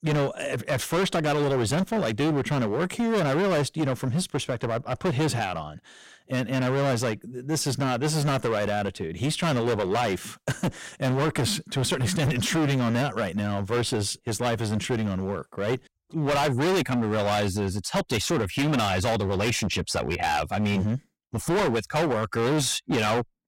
you know at, at first i got a little resentful like dude we're trying to work here and i realized you know from his perspective i, I put his hat on and, and i realized like this is not this is not the right attitude he's trying to live a life and work is to a certain extent intruding on that right now versus his life is intruding on work right what i've really come to realize is it's helped to sort of humanize all the relationships that we have i mean mm-hmm. before with coworkers you know